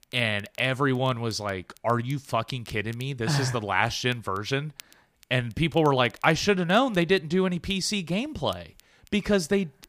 and everyone was like, Are you fucking kidding me? This is the last gen version. And people were like, "I should have known they didn't do any PC gameplay because they